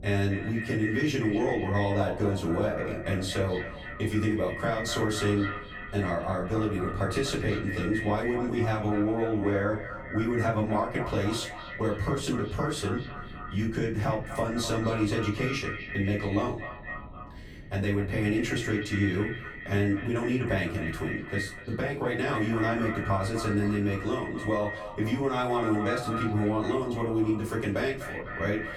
And we can envision a world where all that goes away. And so, if you think about crowdsourcing. And our, our ability to participate in things, why wouldn't we have a world where we would have a marketplace where, person to person, you could help fund somebody's education and make a loan? And they would pay an interest rate to you, and we don't need a bank in between. Because the bank right now, you and I make deposits and then they make loans. Well, if you and I want to invest in people who want loans, what do we need the freaking bank for? Right.